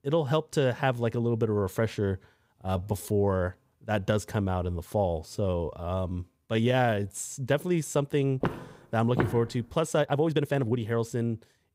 it'll help to have like a little bit of a refresher uh, before that does come out in the fall so um but yeah it's definitely something that i'm looking forward to plus I, i've always been a fan of woody harrelson